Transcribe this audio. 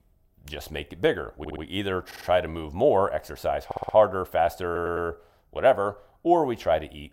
just make it bigger we either try to move more exercise harder faster whatever or we try to